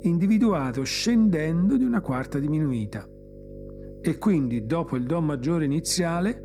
individuato scendendo di una quarta diminuita e quindi dopo il Do maggiore iniziale